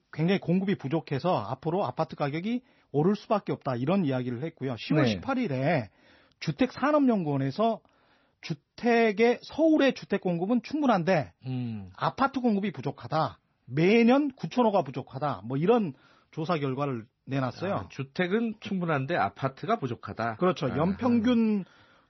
굉장히 공급이 부족해서 앞으로 아파트 가격이 오를 수밖에 없다. 이런 이야기를 했고요. 10월 네. 18일에 주택산업연구원에서 주택에 서울의 주택 공급은 충분한데 음. 아파트 공급이 부족하다. 매년 9천호가 부족하다. 뭐 이런 조사 결과를 내놨어요 아, 주택은 충분한데 아파트가 부족하다 그렇죠 연평균 아하.